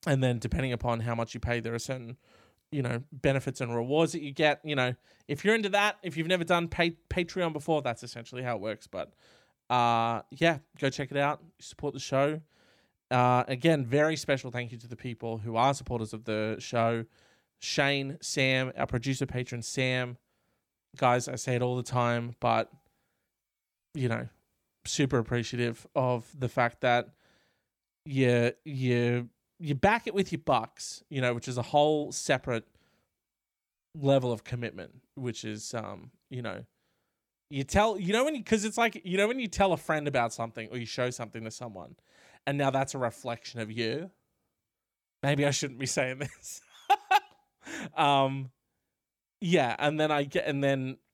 and then depending upon how much you pay, there are certain you know benefits and rewards that you get. You know, if you're into that, if you've never done pay- Patreon before, that's essentially how it works. But uh, yeah, go check it out. You support the show. Uh, again, very special thank you to the people who are supporters of the show. Shane, Sam, our producer patron, Sam. Guys, I say it all the time, but. You know, super appreciative of the fact that you, you you back it with your bucks, you know, which is a whole separate level of commitment, which is um you know you tell you know when because it's like you know when you tell a friend about something or you show something to someone, and now that's a reflection of you. maybe I shouldn't be saying this um yeah, and then I get and then